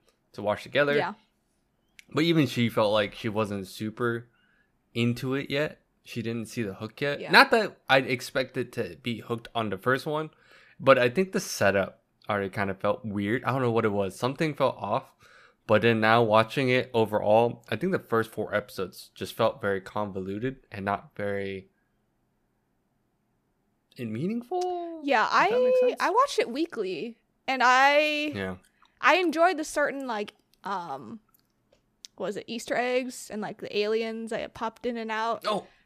to watch together. Yeah. But even she felt like she wasn't super into it yet. She didn't see the hook yet. Yeah. Not that I'd expect it to be hooked on the first one, but I think the setup already kind of felt weird. I don't know what it was; something felt off. But then now, watching it overall, I think the first four episodes just felt very convoluted and not very and meaningful. Yeah, I I watched it weekly, and I yeah. I enjoyed the certain like um what was it Easter eggs and like the aliens that popped in and out. Oh.